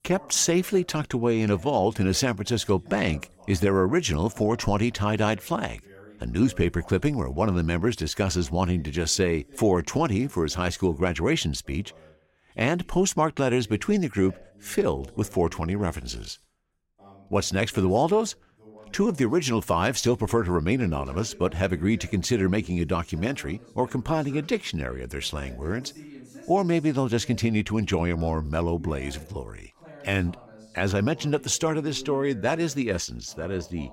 Kept safely tucked away in a vault in a San Francisco bank is their original 420 tie dyed flag, a newspaper clipping where one of the members discusses wanting to just say 420 for his high school graduation speech, and postmarked letters between the group filled with 420 references. What's next for the Waldos? two of the original five still prefer to remain anonymous but have agreed to consider making a documentary or compiling a dictionary of their slang words or maybe they'll just continue to enjoy a more mellow blaze of glory and as i mentioned at the start of this story that is the essence that is the